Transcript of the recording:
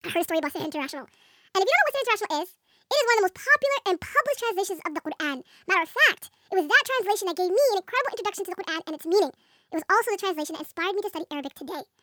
i heard a story about a international and if you don't know what Sid International is, it is one of the most popular and published translations of the Quran. Matter of fact, it was that translation that gave me an incredible introduction to the Quran and its meaning. It was also the translation that inspired me to study Arabic today.